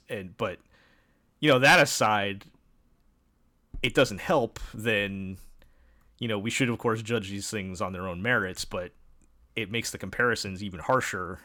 and but you know that aside it doesn't help then you know we should of course judge these things on their own merits but it makes the comparisons even harsher